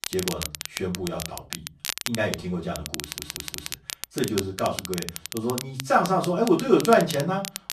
结果宣布要倒闭。应该有听过这样的故事，这就是告诉各位，就说你账上说，哎，我都有赚钱呐、啊